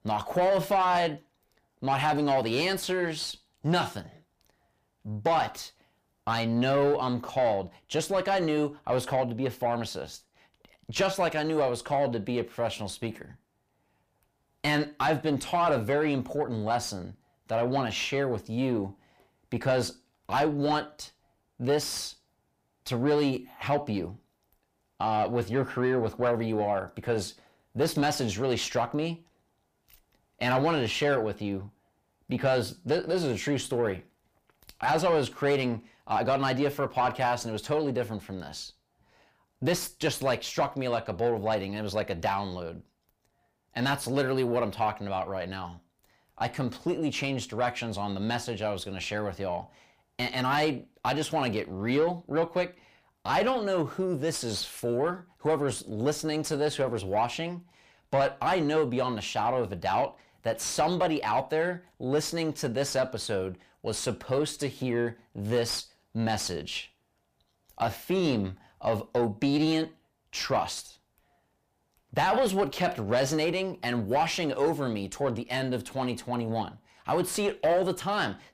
not qualified not having all the answers, nothing. But I know I'm called, just like I knew I was called to be a pharmacist, just like I knew I was called to be a professional speaker. And I've been taught a very important lesson that I wanna share with you because I want this to really help you uh, with your career, with wherever you are, because this message really struck me and i wanted to share it with you because th- this is a true story as i was creating uh, i got an idea for a podcast and it was totally different from this this just like struck me like a bolt of lightning it was like a download and that's literally what i'm talking about right now i completely changed directions on the message i was going to share with y'all and, and I-, I just want to get real real quick i don't know who this is for whoever's listening to this whoever's watching but i know beyond a shadow of a doubt that somebody out there listening to this episode was supposed to hear this message. A theme of obedient trust. That was what kept resonating and washing over me toward the end of 2021. I would see it all the time.